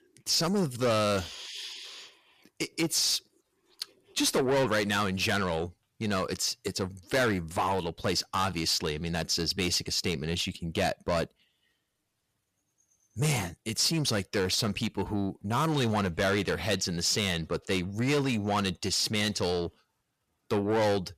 some of the, it, it's just the world right now in general you know it's it's a very volatile place obviously i mean that's as basic a statement as you can get but man it seems like there are some people who not only want to bury their heads in the sand but they really want to dismantle the world